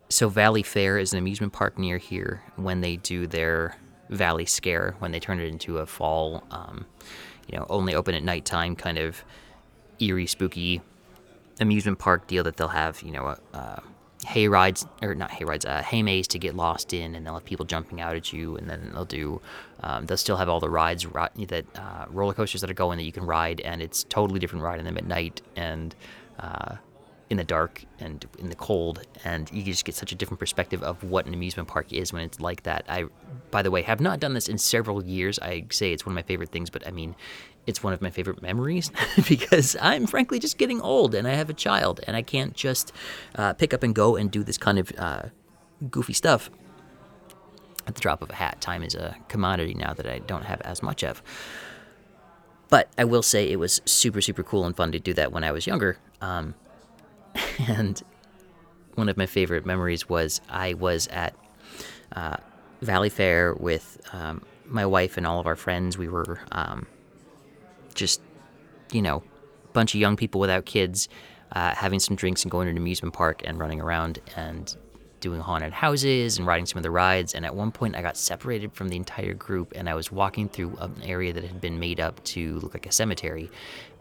so valley fair is an amusement park near here when they do their valley scare when they turn it into a fall um, you know only open at nighttime kind of eerie spooky amusement park deal that they'll have you know uh, hay rides or not hay rides a uh, hay maze to get lost in and they'll have people jumping out at you and then they'll do um, they'll still have all the rides ri- that uh, roller coasters that are going that you can ride and it's totally different riding them at night and uh, in the dark and in the cold, and you just get such a different perspective of what an amusement park is when it's like that. I, by the way, have not done this in several years. I say it's one of my favorite things, but I mean it's one of my favorite memories because I'm frankly just getting old and I have a child and I can't just uh, pick up and go and do this kind of uh, goofy stuff at the drop of a hat. Time is a commodity now that I don't have as much of. But I will say it was super, super cool and fun to do that when I was younger. Um, and one of my favorite memories was I was at uh, Valley Fair with um, my wife and all of our friends. We were um, just, you know, a bunch of young people without kids uh, having some drinks and going to an amusement park and running around and doing haunted houses and riding some of the rides. And at one point, I got separated from the entire group and I was walking through an area that had been made up to look like a cemetery.